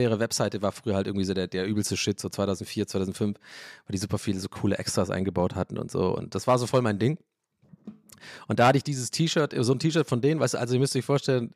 ihre Webseite war früher halt irgendwie so der, der übelste Shit, so 2004, 2005, weil die super viele so coole Extras eingebaut hatten und so. Und das war so voll mein Ding. Und da hatte ich dieses T-Shirt, so ein T-Shirt von denen, weißt du, also ihr müsst euch vorstellen,